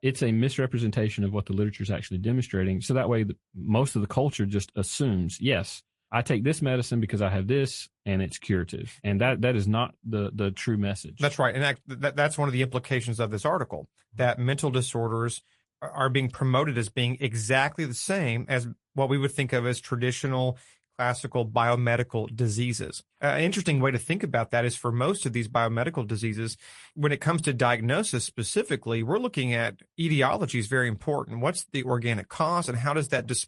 It's a misrepresentation of what the literature is actually demonstrating. So that way, the, most of the culture just assumes, "Yes, I take this medicine because I have this, and it's curative." And that that is not the the true message. That's right, and that, that, that's one of the implications of this article that mental disorders are being promoted as being exactly the same as what we would think of as traditional classical biomedical diseases an uh, interesting way to think about that is for most of these biomedical diseases when it comes to diagnosis specifically we're looking at etiology is very important what's the organic cause and how does that